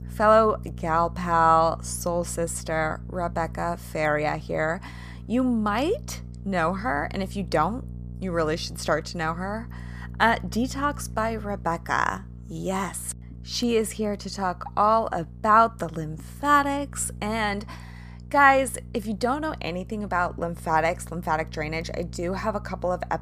fellow gal pal, soul sister, Rebecca Faria Here, you might know her, and if you don't, you really should start to know her. Uh, Detox by Rebecca. Yes, she is here to talk all about the lymphatics and guys if you don't know anything about lymphatics lymphatic drainage i do have a couple of